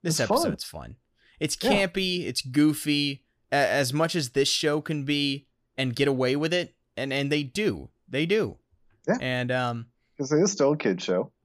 This episode's fun. It's campy, yeah. it's goofy, a, as much as this show can be and get away with it, and, and they do. They do. Yeah. And, um, because it is still a kid show.